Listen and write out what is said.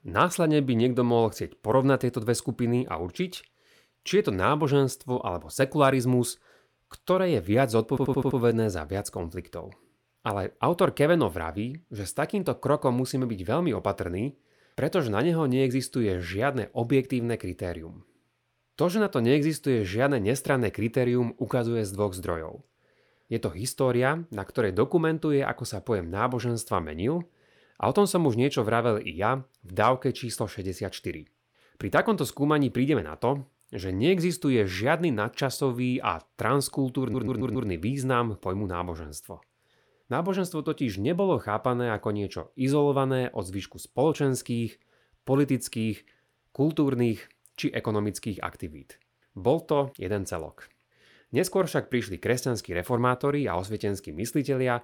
Následne by niekto mohol chcieť porovnať tieto dve skupiny a určiť, či je to náboženstvo alebo sekularizmus, ktoré je viac zodpovedné za viac konfliktov. Ale autor Kevino vraví, že s takýmto krokom musíme byť veľmi opatrní, pretože na neho neexistuje žiadne objektívne kritérium. To, že na to neexistuje žiadne nestranné kritérium, ukazuje z dvoch zdrojov. Je to história, na ktorej dokumentuje, ako sa pojem náboženstva menil, a o tom som už niečo vravel i ja v dávke číslo 64. Pri takomto skúmaní prídeme na to, že neexistuje žiadny nadčasový a transkultúrny význam pojmu náboženstvo. Náboženstvo totiž nebolo chápané ako niečo izolované od zvyšku spoločenských, politických, kultúrnych či ekonomických aktivít. Bol to jeden celok. Neskôr však prišli kresťanskí reformátori a osvietenskí myslitelia,